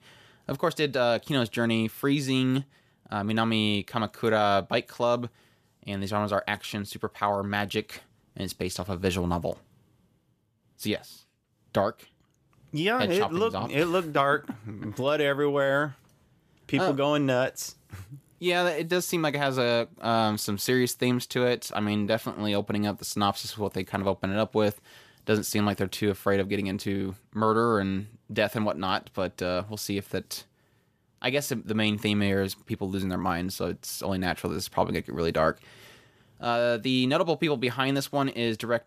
Of course, did uh, Kino's Journey, Freezing uh, Minami Kamakura Bike Club. And these genres are action, superpower, magic. And it's based off a visual novel. So, yes. Dark. Yeah, it looked, it looked dark. blood everywhere. People uh, going nuts. yeah, it does seem like it has a, um, some serious themes to it. I mean, definitely opening up the synopsis of what they kind of open it up with. Doesn't seem like they're too afraid of getting into murder and death and whatnot. But uh, we'll see if that. I guess the main theme here is people losing their minds. So, it's only natural that this is probably going to get really dark. Uh, the notable people behind this one is